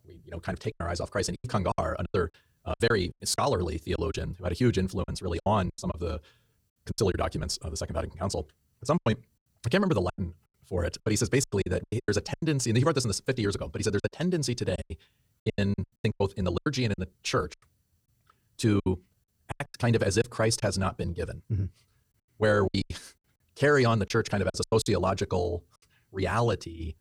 we, you know, kind of taken our eyes off Christ. And Eve Kungar, another uh, very scholarly theologian who had a huge influence, really on some of the conciliar documents of the Second Vatican Council, at some point I can't remember the Latin for it, but he says basically that we there's a tendency, and he wrote this in this 50 years ago, but he said there's a tendency today in I think both in the liturgy and in the church to act kind of as if christ has not been given mm-hmm. where we carry on the church kind of as a sociological reality